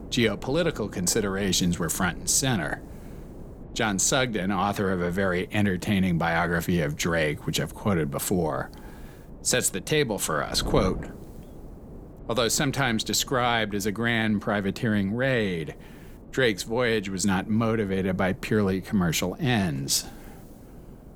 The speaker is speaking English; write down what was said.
geopolitical considerations were front and center john sugden author of a very entertaining biography of drake which i've quoted before sets the table for us quote. Although sometimes described as a grand privateering raid, Drake's voyage was not motivated by purely commercial ends.